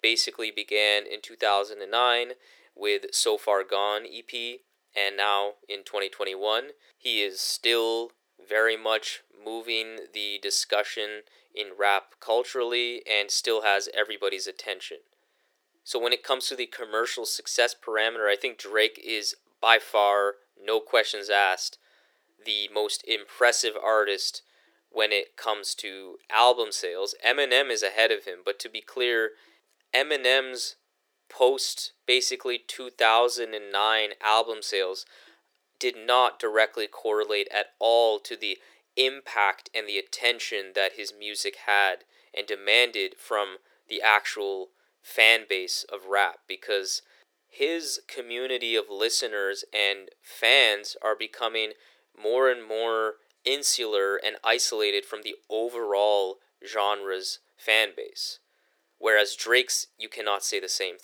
basically began in 2009 with So Far Gone EP, and now in 2021. He is still very much moving the discussion in rap culturally and still has everybody's attention. So, when it comes to the commercial success parameter, I think Drake is by far, no questions asked, the most impressive artist. When it comes to album sales, Eminem is ahead of him. But to be clear, Eminem's post basically 2009 album sales did not directly correlate at all to the impact and the attention that his music had and demanded from the actual fan base of rap because his community of listeners and fans are becoming more and more insular and isolated from the overall genres fan base whereas drake's you cannot say the same